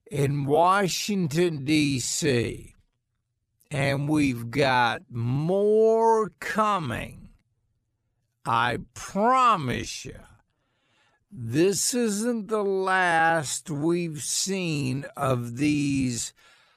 in Washington, D.C. And we've got more coming. I promise you. This isn't the last we've seen of these